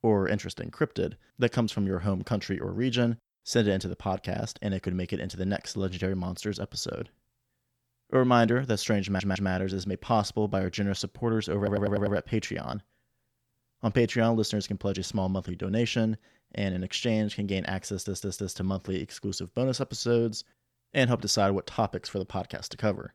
or interesting cryptid that comes from your home country or region, send it into the podcast and it could make it into the next Legendary Monsters episode. A reminder that Strange Matters is made possible by our generous supporters over at Patreon on patreon listeners can pledge a small monthly donation and in exchange can gain access to monthly exclusive bonus episodes and help decide what topics for the podcast to cover